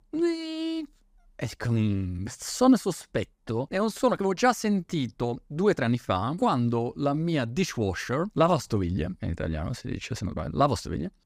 E come. Suono sospetto. È un suono che avevo già sentito due o tre anni fa. Quando la mia dishwasher, la in italiano si dice se non sbaglio, la